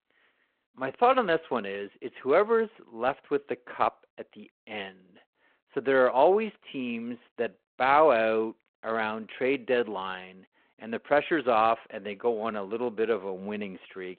My thought on this one is it's whoever's left with the cup at the end. So there are always teams that bow out around trade deadline and the pressure's off and they go on a little bit of a winning streak